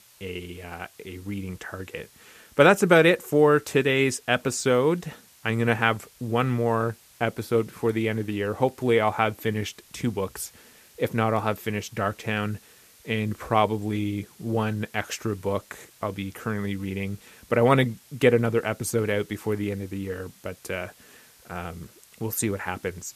a uh, a reading target. But that's about it for today's episode. I'm gonna have one more episode for the end of the year. Hopefully, I'll have finished two books. If not, I'll have finished Darktown and probably one extra book I'll be currently reading. But I want to get another episode out before the end of the year. But uh, um we'll see what happens